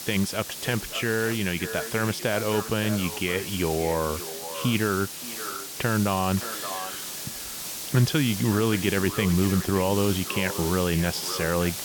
things up to temperature you know you get that thermostat open you get your heater turned on until you really get everything moving through all those you can't really necessarily